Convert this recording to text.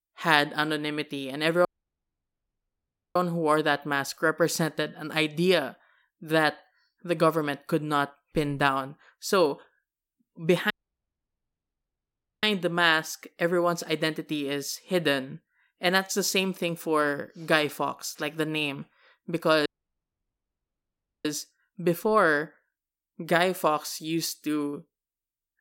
had anonymity and everyone who wore that mask represented an idea that the government could not pin down. So Behind the mask, everyone's identity is hidden, and that's the same thing for Guy Fox, like the name, because before Guy Fox used to